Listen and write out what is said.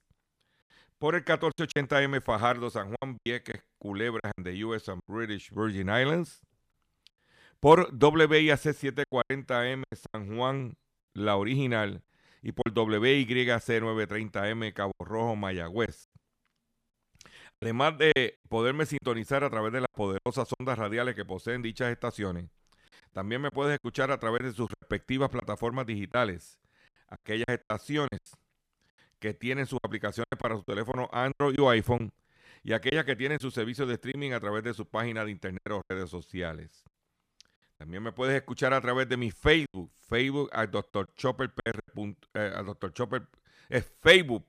Por el 1480M, Fajardo, San Juan, Vieques, Culebras, and the US and British Virgin Islands. Por WIAC740M, San Juan, la original. Y por WYC 930 m Cabo Rojo, Mayagüez. Además de poderme sintonizar a través de las poderosas ondas radiales que poseen dichas estaciones. También me puedes escuchar a través de sus respectivas plataformas digitales. Aquellas estaciones que tienen sus aplicaciones para su teléfono Android y iPhone. Y aquellas que tienen sus servicios de streaming a través de sus páginas de internet o redes sociales. También me puedes escuchar a través de mi Facebook. Facebook al doctorchopper es eh,